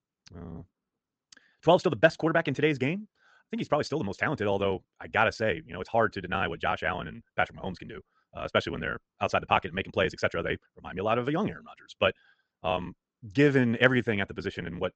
12 still the best quarterback in today's game. I think he's probably still the most talented. Although I gotta say, you know, it's hard to deny what Josh Allen and Patrick Mahomes can do, uh, especially when they're outside the pocket and making plays, etc. They remind me a lot of a young Aaron Rodgers. But um, given everything at the position and what